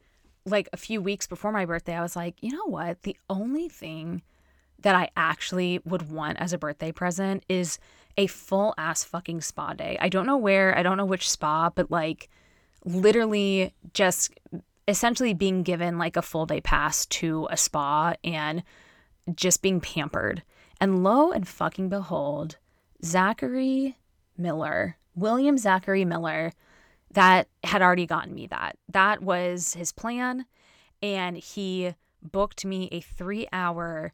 like a few weeks before my birthday i was like you know what the only thing that i actually would want as a birthday present is a full-ass fucking spa day i don't know where i don't know which spa but like literally just essentially being given like a full day pass to a spa and just being pampered and lo and fucking behold zachary miller william zachary miller that had already gotten me that that was his plan and he booked me a three-hour